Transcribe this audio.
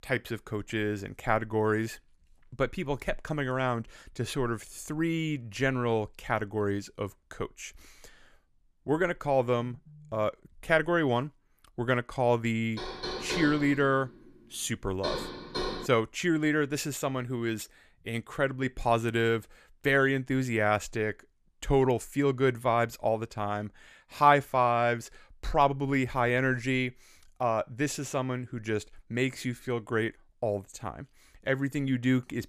types of coaches and categories but people kept coming around to sort of three general categories of coach we're going to call them uh category one we're going to call the cheerleader super love so cheerleader this is someone who is Incredibly positive, very enthusiastic, total feel good vibes all the time, high fives, probably high energy. Uh, this is someone who just makes you feel great all the time. Everything you do is